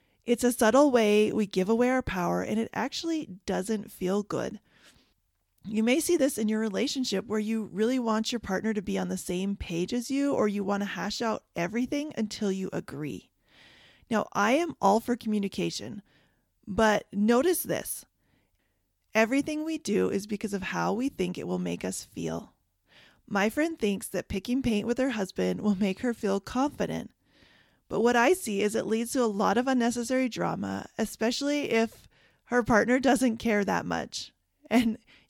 It's a subtle way we give away our power, and it actually doesn't feel good. You may see this in your relationship where you really want your partner to be on the same page as you or you want to hash out everything until you agree. Now, I am all for communication, but notice this. Everything we do is because of how we think it will make us feel. My friend thinks that picking paint with her husband will make her feel confident. But what I see is it leads to a lot of unnecessary drama, especially if her partner doesn't care that much. And